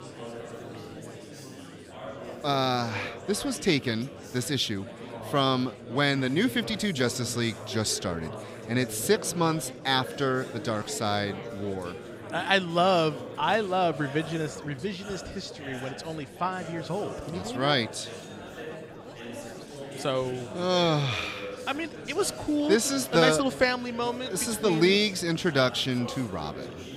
this was taken this issue from when the new 52 justice league just started. And it's six months after the dark side war. I love, I love revisionist revisionist history when it's only five years old. Can you that's believe right. it? That's right. So, uh, I mean, it was cool. This is a the, nice little family moment. This is the league's introduction to Robin,